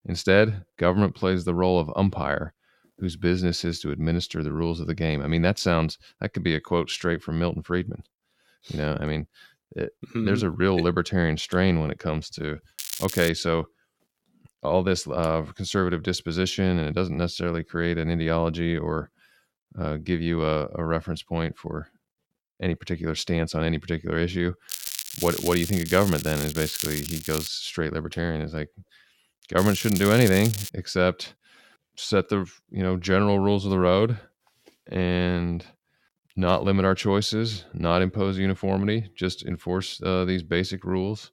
Instead, government plays the role of umpire. Whose business is to administer the rules of the game? I mean, that sounds that could be a quote straight from Milton Friedman. You know, I mean, there's a real libertarian strain when it comes to okay, so all this uh, conservative disposition and it doesn't necessarily create an ideology or uh, give you a a reference point for any particular stance on any particular issue. What what do you think of government then? Is basically he goes straight libertarian. Is like government shouldn't do anything except. Set the you know general rules of the road, and not limit our choices, not impose uniformity, just enforce uh, these basic rules.